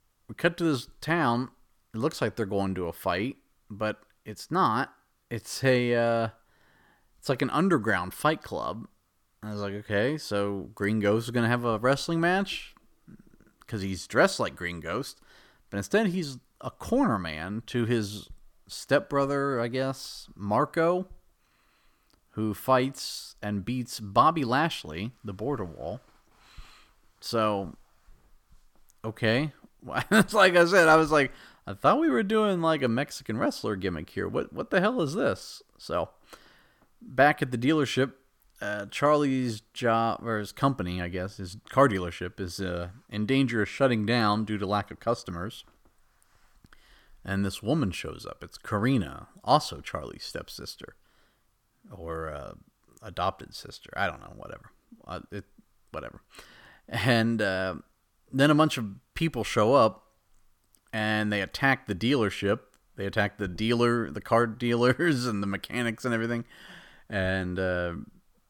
we cut to this town. It looks like they're going to a fight, but it's not. It's a. Uh, it's like an underground fight club. And I was like, okay, so Green Ghost is going to have a wrestling match? Because he's dressed like Green Ghost. But instead he's a corner man to his stepbrother, I guess, Marco. Who fights and beats Bobby Lashley, the border wall. So, okay. like I said, I was like, I thought we were doing like a Mexican wrestler gimmick here. What, what the hell is this? So. Back at the dealership, uh, Charlie's job or his company, I guess, his car dealership is uh, in danger of shutting down due to lack of customers. And this woman shows up. It's Karina, also Charlie's stepsister or uh, adopted sister. I don't know, whatever. Uh, it, whatever. And uh, then a bunch of people show up and they attack the dealership. They attack the dealer, the car dealers, and the mechanics and everything. And